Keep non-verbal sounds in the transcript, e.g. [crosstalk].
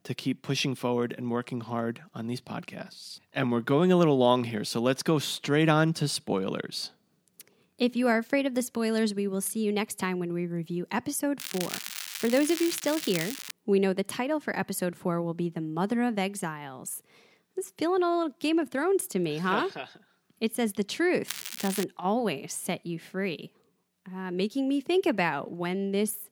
To keep pushing forward and working hard on these podcasts, and we're going a little long here, so let's go straight on to spoilers. If you are afraid of the spoilers, we will see you next time when we review episode four. For those of you still here, we know the title for episode four will be "The Mother of Exiles." This feeling a little Game of Thrones to me, huh? [laughs] it says the truth doesn't always set you free, uh, making me think about when this